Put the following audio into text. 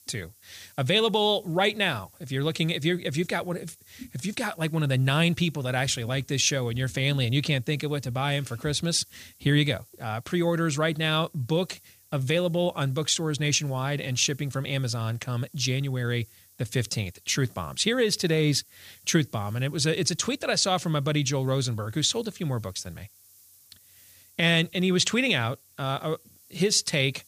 too. Available right now. If you're looking, if you're, if you've got one, if, if you've got like one of the nine people that actually like this show and your family, and you can't think of what to buy him for Christmas, here you go. Uh, pre-orders right now. Book. Available on bookstores nationwide and shipping from Amazon come January the 15th. Truth bombs. Here is today's Truth Bomb. And it was a, it's a tweet that I saw from my buddy Joel Rosenberg, who sold a few more books than me. And, and he was tweeting out uh, his take